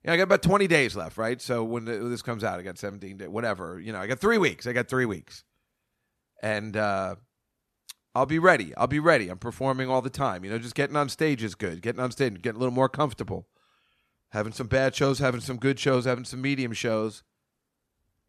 You know, I got about 20 days left, right? So when this comes out, I got 17 days. Whatever, you know, I got three weeks. I got three weeks and uh, i'll be ready i'll be ready i'm performing all the time you know just getting on stage is good getting on stage getting a little more comfortable having some bad shows having some good shows having some medium shows